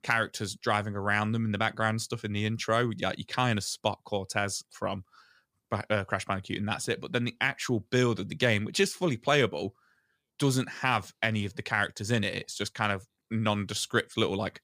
characters driving around them in the background stuff in the intro. You, like, you kind of spot Cortez from. By, uh, crash bandicoot and that's it but then the actual build of the game which is fully playable doesn't have any of the characters in it it's just kind of nondescript little like